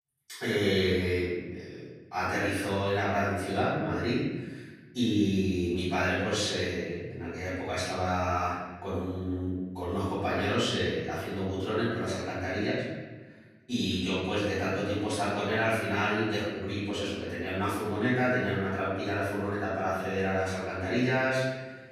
eh, aterrizó en la gran ciudad, Madrid, y mi padre, pues eh, en aquella época estaba con, un, con unos compañeros eh, haciendo butrones por las alcantarillas. Y yo, pues de tanto tiempo estar con él, al final descubrí, pues eso, que tenían una furgoneta, tenían una trampilla en la furgoneta para acceder a las alcantarillas